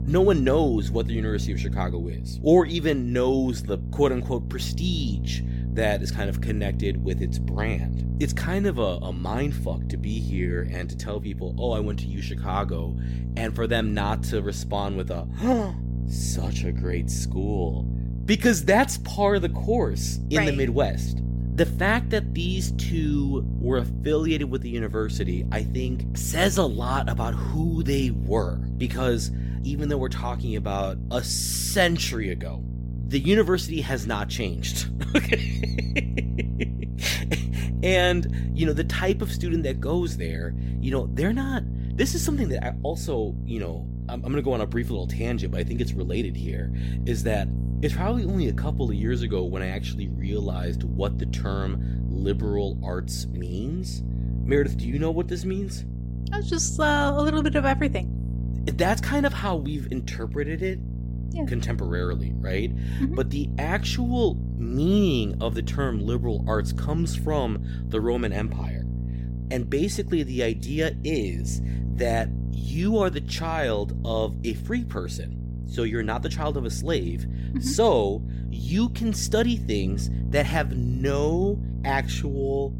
no one knows what the University of Chicago is or even knows the quote unquote prestige that is kind of connected with its brand. It's kind of a, a mindfuck to be here and to tell people, oh, I went to U Chicago, and for them not to respond with a huh? such a great school. Because that's part of the course in right. the Midwest. The fact that these two were affiliated with the university, I think says a lot about who they were. Because even though we're talking about a century ago, the university has not changed. Okay. and, you know, the type of student that goes there, you know, they're not, this is something that I also, you know, I'm, I'm going to go on a brief little tangent, but I think it's related here is that. It's probably only a couple of years ago when I actually realized what the term liberal arts means. Meredith, do you know what this means? That's just uh, a little bit of everything. That's kind of how we've interpreted it yeah. contemporarily, right? Mm-hmm. But the actual meaning of the term liberal arts comes from the Roman Empire. And basically, the idea is that you are the child of a free person. So you're not the child of a slave. Mm-hmm. So you can study things that have no actual